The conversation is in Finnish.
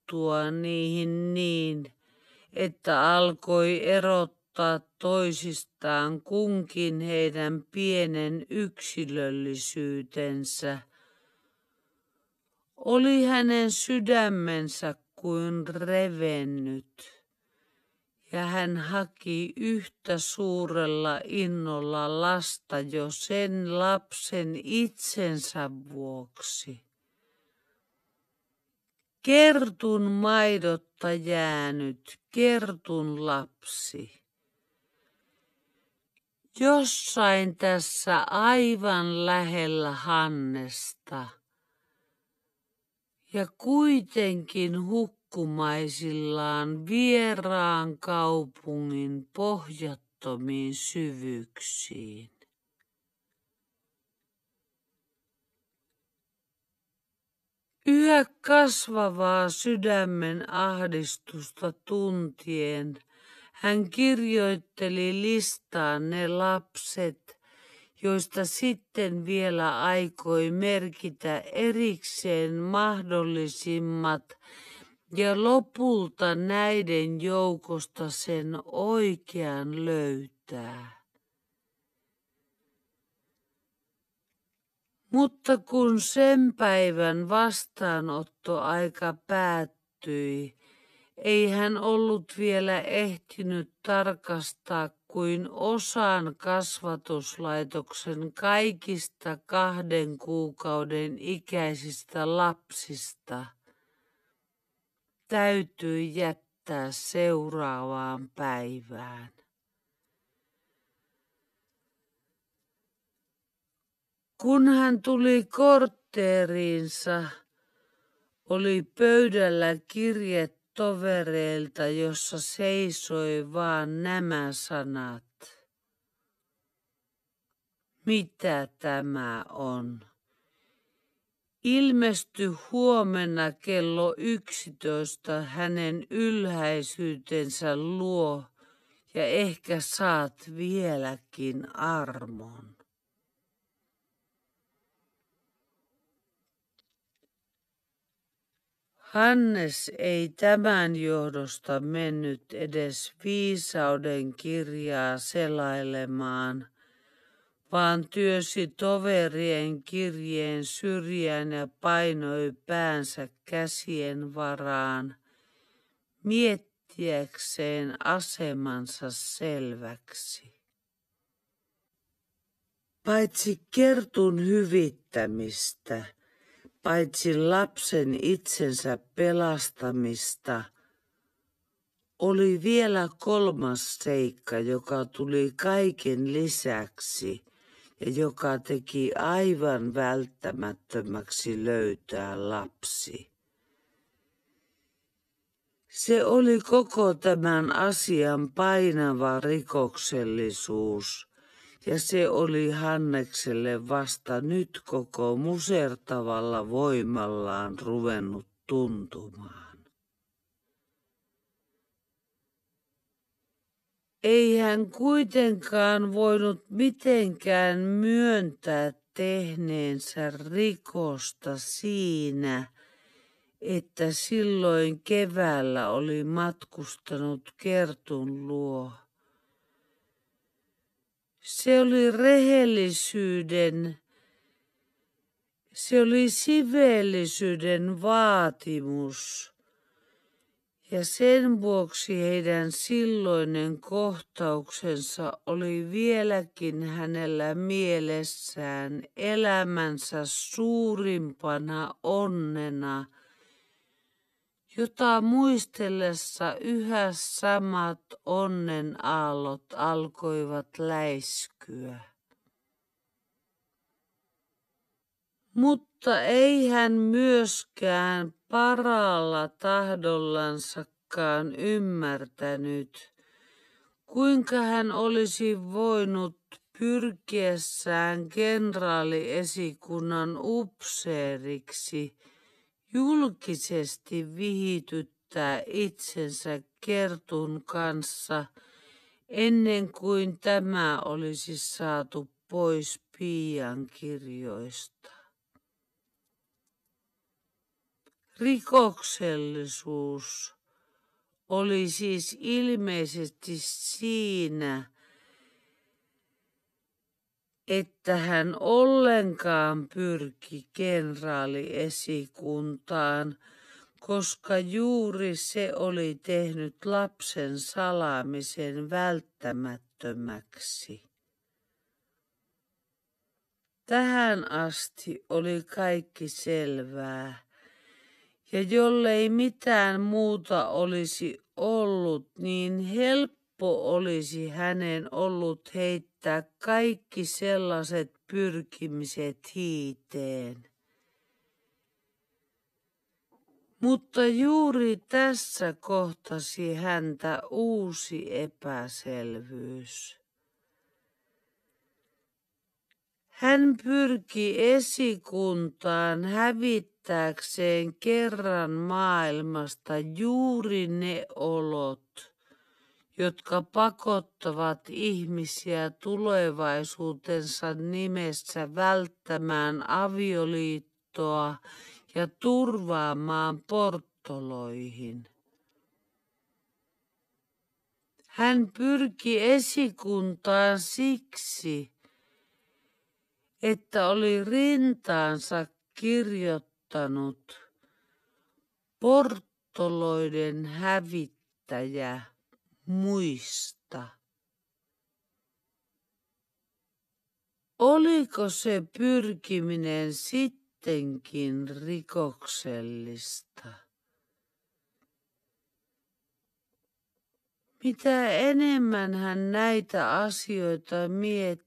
niihin niin, että alkoi erottaa toisistaan kunkin heidän pienen yksilöllisyytensä, oli hänen sydämensä kuin revennyt, ja hän haki yhtä suurella innolla lasta jo sen lapsen itsensä vuoksi. Kertun maidotta jäänyt, kertun lapsi. Jossain tässä aivan lähellä Hannesta, ja kuitenkin hukkumaisillaan vieraan kaupungin pohjattomiin syvyksiin. Yhä kasvavaa sydämen ahdistusta tuntien hän kirjoitteli listaan ne lapset, joista sitten vielä aikoi merkitä erikseen mahdollisimmat ja lopulta näiden joukosta sen oikean löytää. Mutta kun sen päivän vastaanottoaika päättyi, ei hän ollut vielä ehtinyt tarkastaa kuin osan kasvatuslaitoksen kaikista kahden kuukauden ikäisistä lapsista, täytyi jättää seuraavaan päivään. Kun hän tuli kortteeriinsa, oli pöydällä kirjet tovereilta, jossa seisoi vaan nämä sanat. Mitä tämä on? Ilmesty huomenna kello 11 hänen ylhäisyytensä luo ja ehkä saat vieläkin armon. Hannes ei tämän johdosta mennyt edes viisauden kirjaa selailemaan, vaan työsi toverien kirjeen syrjään ja painoi päänsä käsien varaan, miettiäkseen asemansa selväksi. Paitsi kertun hyvittämistä, paitsi lapsen itsensä pelastamista, oli vielä kolmas seikka, joka tuli kaiken lisäksi ja joka teki aivan välttämättömäksi löytää lapsi. Se oli koko tämän asian painava rikoksellisuus ja se oli Hannekselle vasta nyt koko musertavalla voimallaan ruvennut tuntumaan. Ei hän kuitenkaan voinut mitenkään myöntää tehneensä rikosta siinä, että silloin keväällä oli matkustanut kertun luo. Se oli rehellisyyden se oli siveellisyyden vaatimus, ja sen vuoksi heidän silloinen kohtauksensa oli vieläkin hänellä mielessään elämänsä suurimpana onnena, jota muistellessa yhä samat onnenaallot alkoivat läiskyä. Mutta ei hän myöskään paralla tahdollansakaan ymmärtänyt, kuinka hän olisi voinut pyrkiessään kenraaliesikunnan upseeriksi julkisesti vihityttää itsensä Kertun kanssa ennen kuin tämä olisi saatu pois Piian kirjoista. Rikoksellisuus oli siis ilmeisesti siinä, että hän ollenkaan pyrki kenraaliesikuntaan, koska juuri se oli tehnyt lapsen salaamisen välttämättömäksi. Tähän asti oli kaikki selvää, ja jollei mitään muuta olisi ollut, niin helppo olisi hänen ollut heittää kaikki sellaiset pyrkimiset hiiteen. Mutta juuri tässä kohtasi häntä uusi epäselvyys. Hän pyrki esikuntaan hävittääkseen kerran maailmasta juuri ne olot, jotka pakottavat ihmisiä tulevaisuutensa nimessä välttämään avioliittoa ja turvaamaan porttoloihin. Hän pyrki esikuntaan siksi, että oli rintaansa kirjoittanut porttoloiden hävittäjä muista. Oliko se pyrkiminen sittenkin rikoksellista? Mitä enemmän hän näitä asioita